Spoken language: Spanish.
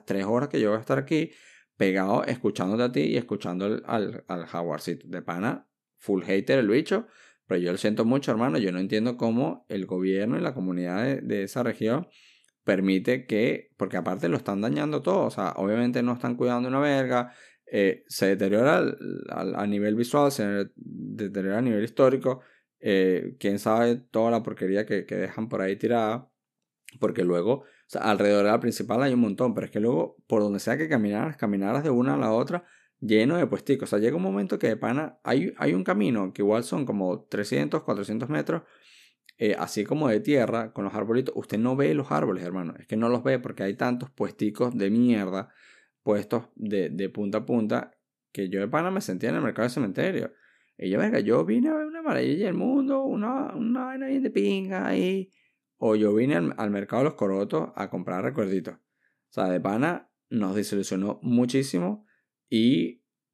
tres horas que yo voy a estar aquí pegado escuchándote a ti y escuchando al, al, al jaguarcito de pana. Full hater, el bicho. Pero yo lo siento mucho, hermano. Yo no entiendo cómo el gobierno y la comunidad de, de esa región. Permite que, porque aparte lo están dañando todo, o sea, obviamente no están cuidando una verga, eh, se deteriora al, al, a nivel visual, se deteriora a nivel histórico, eh, quién sabe toda la porquería que, que dejan por ahí tirada, porque luego, o sea, alrededor de la principal hay un montón, pero es que luego por donde sea que caminaras, caminaras de una a la otra lleno de puesticos, o sea, llega un momento que de pana, hay, hay un camino que igual son como 300, 400 metros eh, así como de tierra, con los arbolitos Usted no ve los árboles, hermano Es que no los ve porque hay tantos puesticos de mierda Puestos de, de punta a punta Que yo de pana me sentía En el mercado del cementerio Y yo venga, yo vine a ver una maravilla el mundo Una bien una... Una de pinga ahí O yo vine al, al mercado de los corotos A comprar recuerditos O sea, de pana nos disolucionó Muchísimo Y